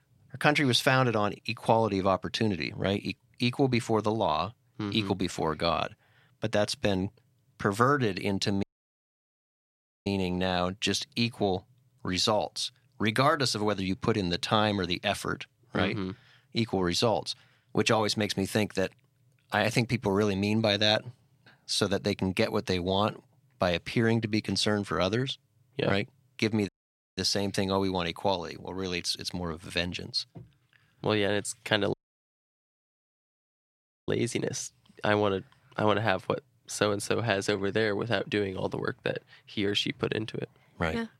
our country was founded on equality of opportunity right e- equal before the law mm-hmm. equal before god but that's been perverted into meaning now just equal results Regardless of whether you put in the time or the effort right mm-hmm. equal results, which always makes me think that I think people really mean by that so that they can get what they want by appearing to be concerned for others, yeah. right Give me the same thing, oh, we want equality well really it's it's more of a vengeance well, yeah, and it's kind of laziness i want to I want to have what so and so has over there without doing all the work that he or she put into it, right